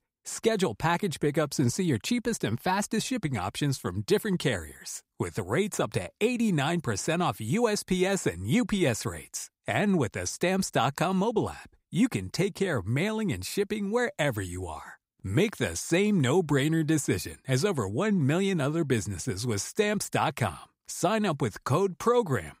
Schedule package pickups and see your cheapest and fastest shipping options from different carriers. With rates up to 89% off USPS and UPS rates. And with the Stamps.com mobile app, you can take care of mailing and shipping wherever you are. Make the same no brainer decision as over 1 million other businesses with Stamps.com. Sign up with Code Program